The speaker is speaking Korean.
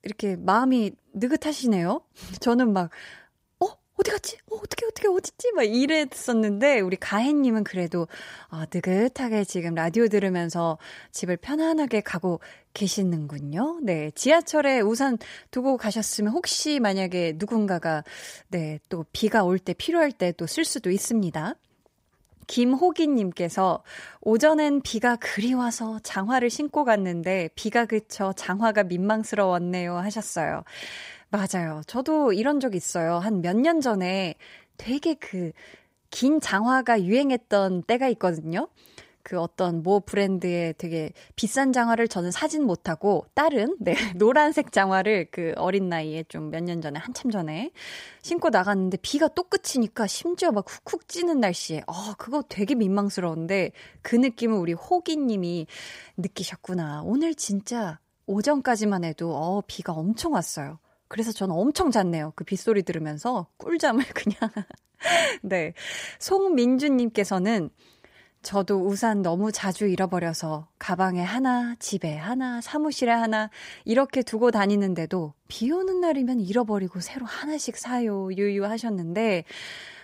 이렇게 마음이 느긋하시네요. 저는 막, 어디 갔지? 어떻게 어떻게 어디 있지? 막 이랬었는데 우리 가혜님은 그래도 어, 느긋하게 지금 라디오 들으면서 집을 편안하게 가고 계시는군요. 네, 지하철에 우산 두고 가셨으면 혹시 만약에 누군가가 네또 비가 올때 필요할 때또쓸 수도 있습니다. 김호기님께서 오전엔 비가 그리 워서 장화를 신고 갔는데 비가 그쳐 장화가 민망스러웠네요 하셨어요. 맞아요 저도 이런 적 있어요 한몇년 전에 되게 그긴 장화가 유행했던 때가 있거든요 그 어떤 모 브랜드의 되게 비싼 장화를 저는 사진 못하고 다른 네, 노란색 장화를 그 어린 나이에 좀몇년 전에 한참 전에 신고 나갔는데 비가 또 끝이니까 심지어 막 훅훅 찌는 날씨에 어 그거 되게 민망스러운데 그 느낌을 우리 호기님이 느끼셨구나 오늘 진짜 오전까지만 해도 어 비가 엄청 왔어요. 그래서 저는 엄청 잤네요. 그 빗소리 들으면서. 꿀잠을 그냥. 네. 송민주님께서는 저도 우산 너무 자주 잃어버려서 가방에 하나, 집에 하나, 사무실에 하나, 이렇게 두고 다니는데도 비 오는 날이면 잃어버리고 새로 하나씩 사요. 유유하셨는데,